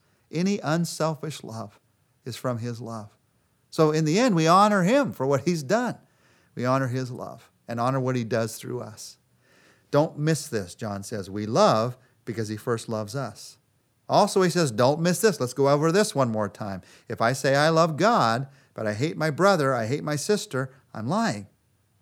Any unselfish love is from His love. So, in the end, we honor Him for what He's done. We honor His love and honor what He does through us. Don't miss this, John says. We love because He first loves us. Also, He says, don't miss this. Let's go over this one more time. If I say I love God, but I hate my brother, I hate my sister, I'm lying.